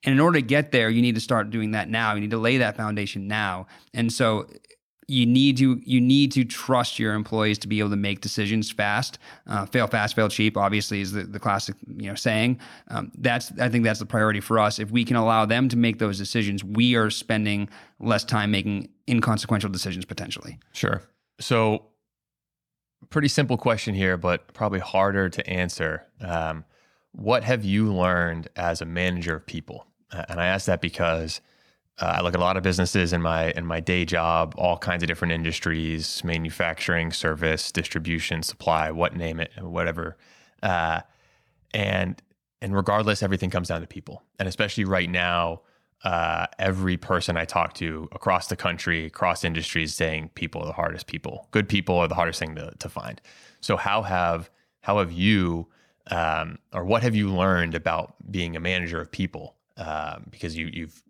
and in order to get there you need to start doing that now you need to lay that foundation now and so you need to you need to trust your employees to be able to make decisions fast uh, fail fast fail cheap obviously is the, the classic you know saying um, that's i think that's the priority for us if we can allow them to make those decisions we are spending less time making inconsequential decisions potentially sure so pretty simple question here but probably harder to answer um, what have you learned as a manager of people and i ask that because uh, I look at a lot of businesses in my in my day job, all kinds of different industries, manufacturing, service, distribution, supply, what name it, whatever. Uh, and and regardless, everything comes down to people. And especially right now, uh, every person I talk to across the country, across industries saying people are the hardest people. Good people are the hardest thing to, to find. So how have how have you um, or what have you learned about being a manager of people? Uh, because you, you've